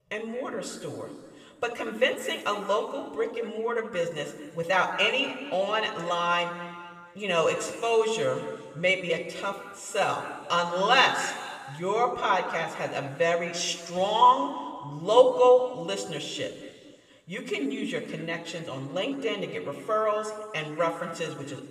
and mortar store. But convincing a local brick and mortar business without any online, you know, exposure may be a tough sell unless your podcast has a very strong local listenership. You can use your connections on LinkedIn to get referrals and references, which is